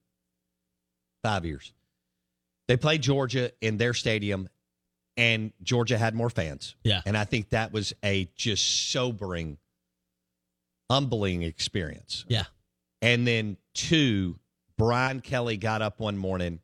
five years they played georgia in their stadium and georgia had more fans yeah and i think that was a just sobering humbling experience yeah and then two brian kelly got up one morning